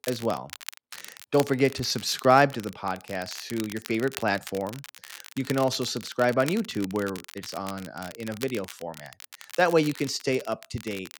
as well. Don't forget to subscribe to the podcast through your favorite platform. You can also subscribe on YouTube where it's on uh, in a video format. That way you can stay up to date